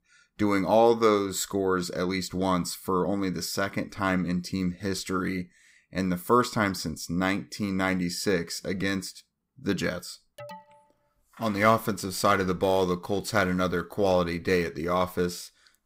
Doing all those scores at least once for only the second time in team history, and the first time since 1996 against the Jets on the offensive side of the ball the colts had another quality day at the office